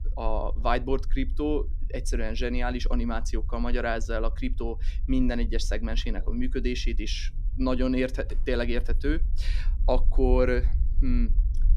a whiteboard kriptó egyszerűen zseniális animációkkal magyarázza el a kriptó minden egyes szegmensének a működését és nagyon érthető, tényleg érthető akkor hmm